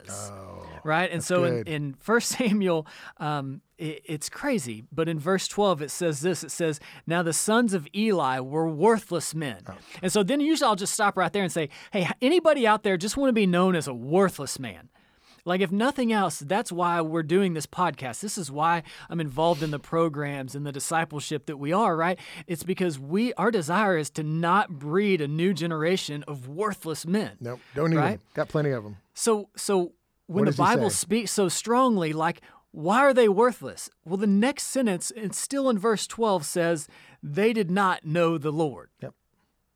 oh, right? And so good. in First Samuel, um it's crazy but in verse 12 it says this it says now the sons of eli were worthless men oh. and so then usually i'll just stop right there and say hey anybody out there just want to be known as a worthless man like if nothing else that's why we're doing this podcast this is why i'm involved in the programs and the discipleship that we are right it's because we our desire is to not breed a new generation of worthless men nope don't need it right? got plenty of them so so when the bible say? speaks so strongly like why are they worthless? Well, the next sentence, and still in verse twelve, says they did not know the Lord. Yep.